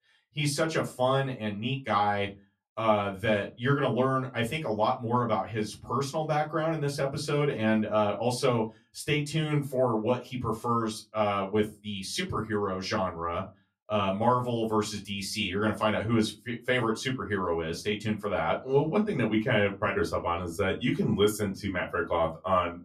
he's such a fun and neat guy. Uh, that you're going to learn, I think, a lot more about his personal background in this episode. And uh, also, stay tuned for what he prefers uh, with the superhero genre, uh, Marvel versus DC. You're going to find out who his f- favorite superhero is. Stay tuned for that. Well, one thing that we kind of pride ourselves on is that you can listen to Matt Faircloth on